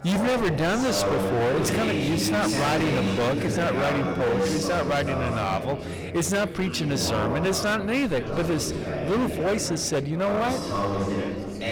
You've never done this before. It's kind of you, it's not writing a book, it's not writing poetry, it's not writing a novel, it's not preaching a sermon, it's not anything. But this little voice has said, you know what?